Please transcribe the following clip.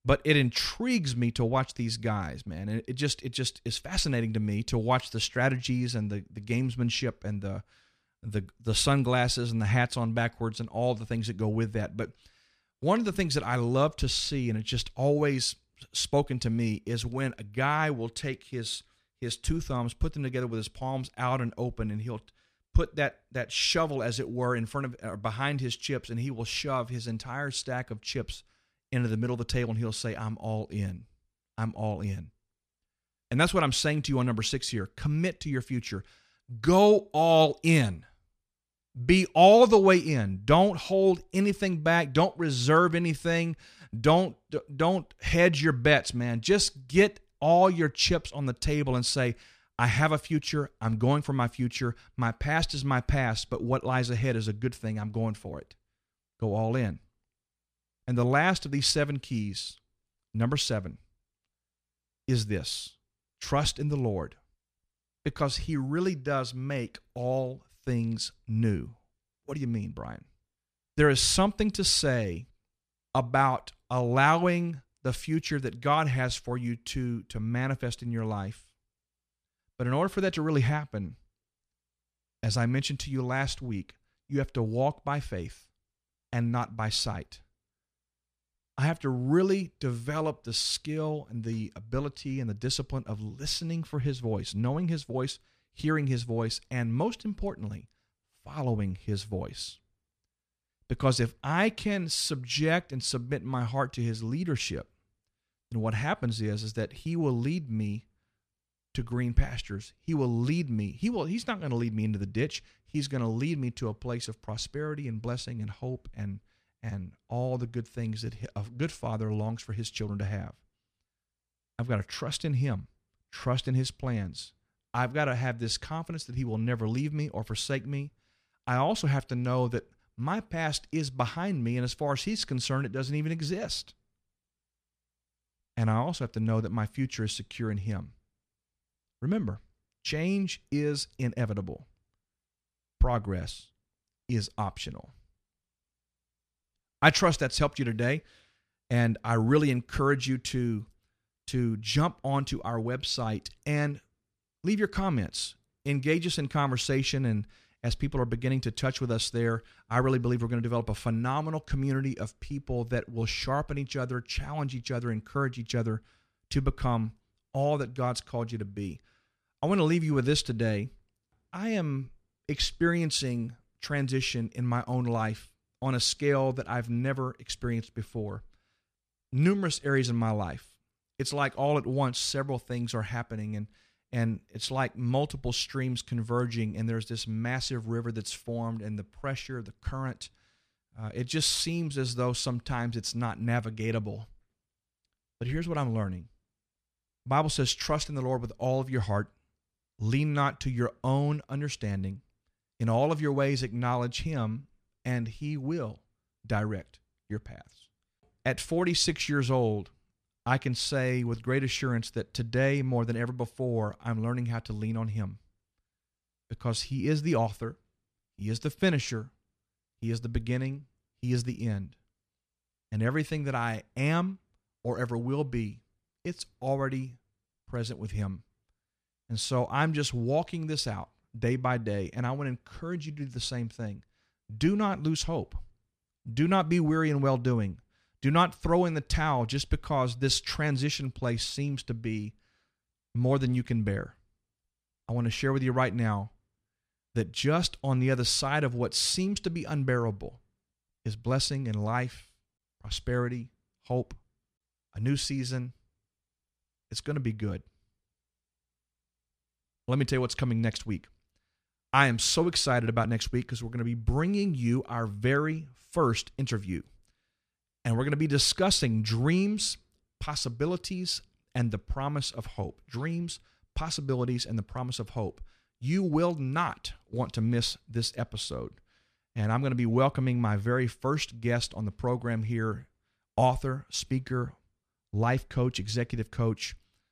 But it intrigues me to watch these guys, man. And it, it just it just is fascinating to me to watch the strategies and the the gamesmanship and the the the sunglasses and the hats on backwards and all the things that go with that. But one of the things that I love to see and it's just always spoken to me is when a guy will take his his two thumbs, put them together with his palms out and open, and he'll put that, that shovel as it were in front of or behind his chips and he will shove his entire stack of chips into the middle of the table and he'll say i'm all in i'm all in and that's what i'm saying to you on number six here commit to your future go all in be all the way in don't hold anything back don't reserve anything don't don't hedge your bets man just get all your chips on the table and say I have a future. I'm going for my future. My past is my past, but what lies ahead is a good thing. I'm going for it. Go all in. And the last of these seven keys, number seven, is this trust in the Lord because he really does make all things new. What do you mean, Brian? There is something to say about allowing the future that God has for you to, to manifest in your life. But in order for that to really happen, as I mentioned to you last week, you have to walk by faith and not by sight. I have to really develop the skill and the ability and the discipline of listening for his voice, knowing his voice, hearing his voice, and most importantly, following his voice. Because if I can subject and submit my heart to his leadership, then what happens is, is that he will lead me to green pastures he will lead me he will he's not going to lead me into the ditch he's going to lead me to a place of prosperity and blessing and hope and and all the good things that a good father longs for his children to have i've got to trust in him trust in his plans i've got to have this confidence that he will never leave me or forsake me i also have to know that my past is behind me and as far as he's concerned it doesn't even exist and i also have to know that my future is secure in him Remember, change is inevitable. Progress is optional. I trust that's helped you today and I really encourage you to to jump onto our website and leave your comments, engage us in conversation and as people are beginning to touch with us there, I really believe we're going to develop a phenomenal community of people that will sharpen each other, challenge each other, encourage each other to become all that God's called you to be. I want to leave you with this today. I am experiencing transition in my own life on a scale that I've never experienced before. Numerous areas in my life, it's like all at once, several things are happening, and, and it's like multiple streams converging, and there's this massive river that's formed, and the pressure, the current, uh, it just seems as though sometimes it's not navigatable. But here's what I'm learning. Bible says trust in the Lord with all of your heart lean not to your own understanding in all of your ways acknowledge him and he will direct your paths At 46 years old I can say with great assurance that today more than ever before I'm learning how to lean on him because he is the author he is the finisher he is the beginning he is the end and everything that I am or ever will be it's already present with him. And so I'm just walking this out day by day, and I want to encourage you to do the same thing. Do not lose hope. Do not be weary in well doing. Do not throw in the towel just because this transition place seems to be more than you can bear. I want to share with you right now that just on the other side of what seems to be unbearable is blessing in life, prosperity, hope, a new season. It's going to be good. Let me tell you what's coming next week. I am so excited about next week because we're going to be bringing you our very first interview. And we're going to be discussing dreams, possibilities, and the promise of hope. Dreams, possibilities, and the promise of hope. You will not want to miss this episode. And I'm going to be welcoming my very first guest on the program here author, speaker, life coach, executive coach.